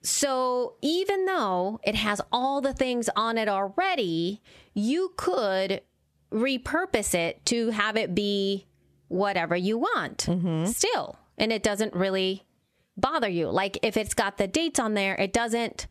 So, even though it has all the things on it already, you could repurpose it to have it be whatever you want mm-hmm. still. And it doesn't really bother you. Like, if it's got the dates on there, it doesn't